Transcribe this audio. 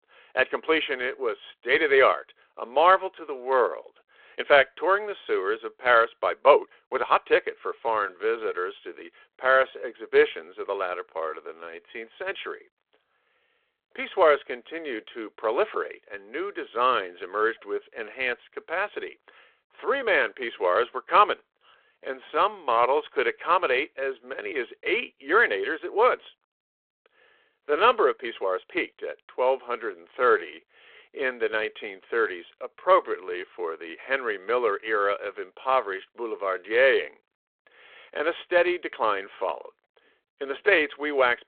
At completion, it was state of the art, a marvel to the world. In fact, touring the sewers of Paris by boat was a hot ticket for foreign visitors to the Paris exhibitions of the latter part of the 19th century. Pissoirs continued to proliferate, and new designs emerged with enhanced capacity. Three-man pissoirs were common, and some models could accommodate as many as eight urinators at once. The number of Pissoirs peaked at 1,230 in the 1930s, appropriately for the Henry Miller era of impoverished boulevardiering. And a steady decline followed. In the States, we